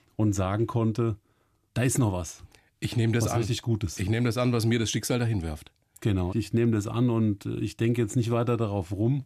und sagen konnte, da ist noch was. Ich nehme das was an. Gutes. Ich nehme das an, was mir das Schicksal dahin wirft. Genau, ich nehme das an und ich denke jetzt nicht weiter darauf rum,